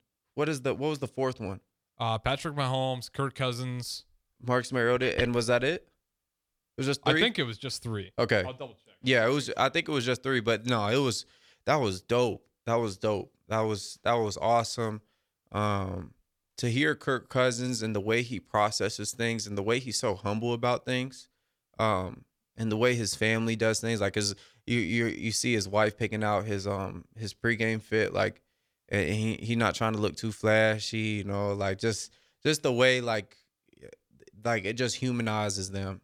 what is the what was the fourth one? Uh, Patrick Mahomes, Kirk Cousins, Marcus Mariota, and was that it? It was just. Three? I think it was just three. Okay. I'll double check. Yeah, it was. I think it was just three, but no, it was. That was dope. That was dope. That was that was awesome. Um. To hear Kirk Cousins and the way he processes things, and the way he's so humble about things, um, and the way his family does things, like his you, you you see his wife picking out his um his pregame fit, like and he he's not trying to look too flashy, you know, like just just the way like like it just humanizes them,